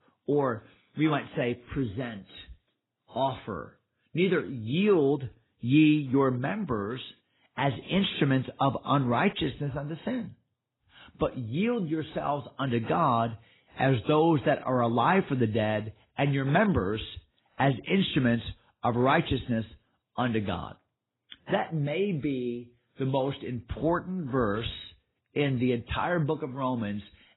or we might say present offer neither yield ye your members as instruments of unrighteousness unto sin but yield yourselves unto god as those that are alive for the dead and your members as instruments of righteousness unto god that may be the most important verse in the entire book of Romans